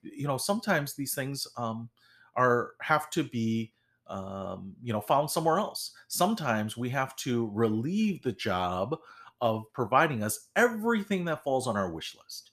you know sometimes these things um, are have to be um, you know found somewhere else sometimes we have to relieve the job of providing us everything that falls on our wish list.